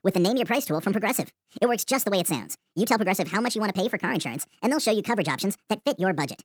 with the Name Your Price tool from Progressive. It works just the way it sounds. You tell Progressive how much you want to pay for car insurance, and they'll show you coverage options that fit your budget.